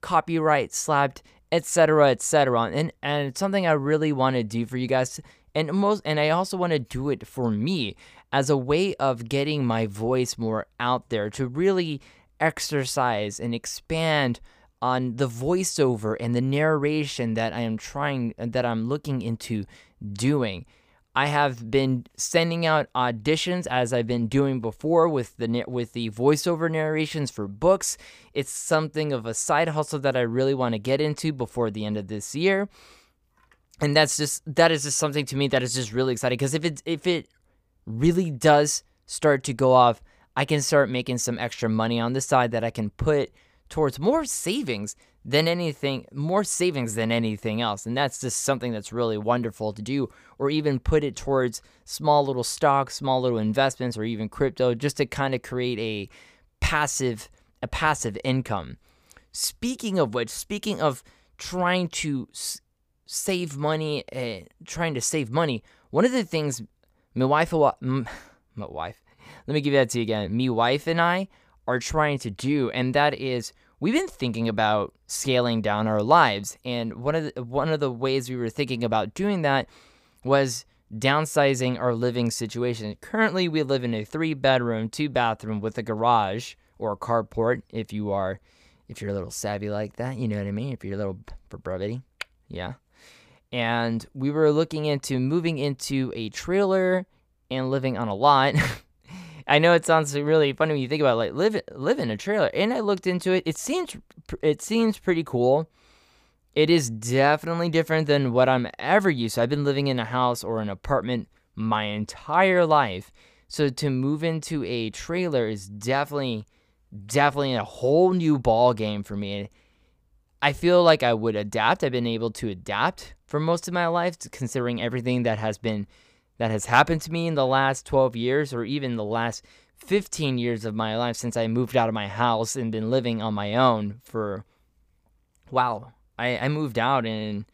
copyright slapped etc cetera, etc cetera. And, and it's something I really want to do for you guys and most and I also want to do it for me as a way of getting my voice more out there to really exercise and expand on the voiceover and the narration that I am trying that I'm looking into doing. I have been sending out auditions as I've been doing before with the with the voiceover narrations for books. It's something of a side hustle that I really want to get into before the end of this year. And that's just that is just something to me that is just really exciting because if it, if it really does start to go off, I can start making some extra money on the side that I can put towards more savings than anything, more savings than anything else. And that's just something that's really wonderful to do or even put it towards small little stocks, small little investments or even crypto just to kind of create a passive a passive income. Speaking of which, speaking of trying to s- save money, eh, trying to save money, one of the things, my wife my wife, let me give that to you again, me wife and I, are trying to do and that is we've been thinking about scaling down our lives and one of, the, one of the ways we were thinking about doing that was downsizing our living situation currently we live in a three bedroom two bathroom with a garage or a carport if you are if you're a little savvy like that you know what i mean if you're a little for brevity yeah and we were looking into moving into a trailer and living on a lot I know it sounds really funny when you think about it, like live live in a trailer, and I looked into it. It seems it seems pretty cool. It is definitely different than what I'm ever used. to. I've been living in a house or an apartment my entire life, so to move into a trailer is definitely definitely a whole new ball game for me. I feel like I would adapt. I've been able to adapt for most of my life, considering everything that has been. That has happened to me in the last twelve years or even the last fifteen years of my life since I moved out of my house and been living on my own for Wow. I, I moved out in